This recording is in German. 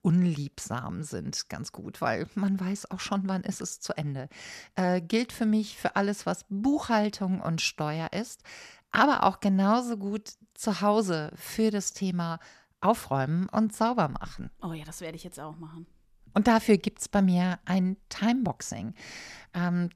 unliebsam sind, ganz gut, weil man weiß auch schon, wann ist es zu Ende. Äh, gilt für mich für alles, was Buchhaltung und Steuer ist, aber auch genauso gut zu Hause für das Thema aufräumen und sauber machen. Oh ja, das werde ich jetzt auch machen. Und dafür gibt es bei mir ein Timeboxing. Ähm,